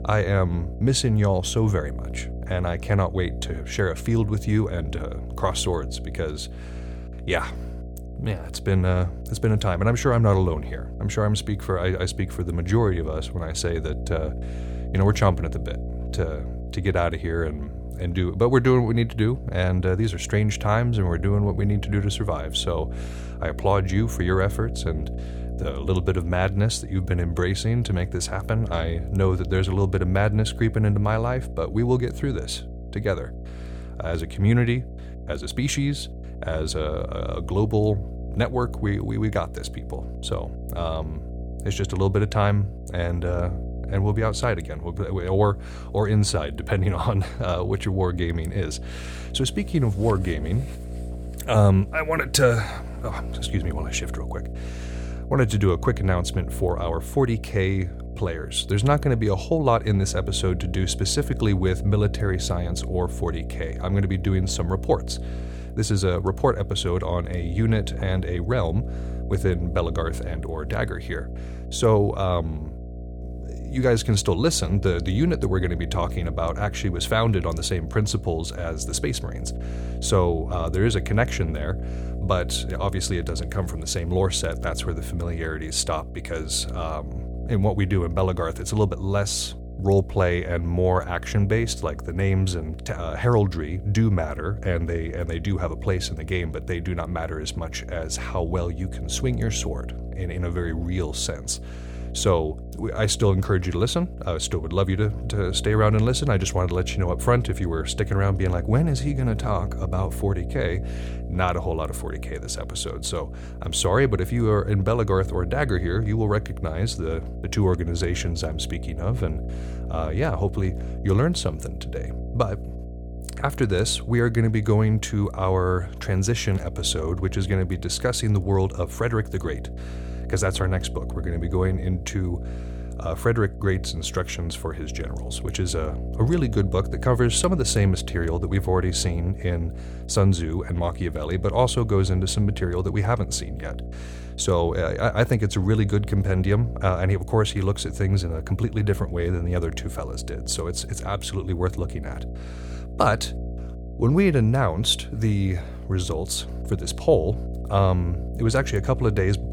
I am missing y'all so very much, and I cannot wait to share a field with you and uh, cross swords because yeah. Yeah, it's been uh it's been a time and I'm sure I'm not alone here. I'm sure I'm speak for I, I speak for the majority of us when I say that uh you know we're chomping at the bit to to get out of here and and do, it. but we're doing what we need to do. And uh, these are strange times, and we're doing what we need to do to survive. So, I applaud you for your efforts and the little bit of madness that you've been embracing to make this happen. I know that there's a little bit of madness creeping into my life, but we will get through this together, as a community, as a species, as a, a global network. We we we got this, people. So, um, it's just a little bit of time and. Uh, and we'll be outside again, we'll be, or or inside, depending on uh, what your wargaming is. So speaking of wargaming, um, I wanted to... Oh, excuse me while I shift real quick. I wanted to do a quick announcement for our 40k players. There's not going to be a whole lot in this episode to do specifically with military science or 40k. I'm going to be doing some reports. This is a report episode on a unit and a realm within bellegarth and or Dagger here. So, um... You guys can still listen. the The unit that we're going to be talking about actually was founded on the same principles as the Space Marines, so uh, there is a connection there. But obviously, it doesn't come from the same lore set. That's where the familiarity stop Because um, in what we do in Belgarth, it's a little bit less role play and more action based. Like the names and uh, heraldry do matter, and they and they do have a place in the game. But they do not matter as much as how well you can swing your sword in in a very real sense so i still encourage you to listen i still would love you to, to stay around and listen i just wanted to let you know up front if you were sticking around being like when is he going to talk about 40k not a whole lot of 40k this episode so i'm sorry but if you are in bellagarth or dagger here you will recognize the, the two organizations i'm speaking of and uh, yeah hopefully you'll learn something today but after this we are going to be going to our transition episode which is going to be discussing the world of frederick the great because that's our next book. We're going to be going into uh, Frederick Great's Instructions for His Generals, which is a, a really good book that covers some of the same material that we've already seen in Sun Tzu and Machiavelli, but also goes into some material that we haven't seen yet. So uh, I think it's a really good compendium, uh, and he, of course he looks at things in a completely different way than the other two fellas did, so it's, it's absolutely worth looking at. But when we had announced the results for this poll, um, it was actually a couple of days